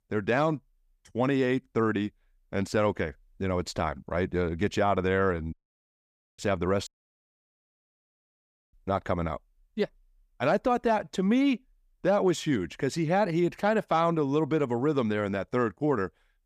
They're down 28, 30 and said, okay, you know, it's time, right? Uh, get you out of there. And, chance to have the rest Not coming out. And I thought that to me that was huge because he had he had kind of found a little bit of a rhythm there in that third quarter.